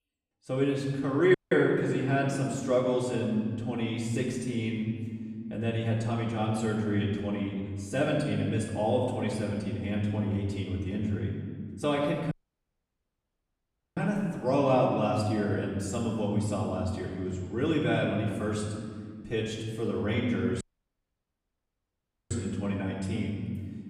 So, in his career, because he had some struggles in 2016, and then he had Tommy John surgery in 2017 and missed all of 2017 and 2018 with the injury. So, I can kind of throw out last year and some of what we saw last year. He was really bad when he first pitched for the Rangers in 2019,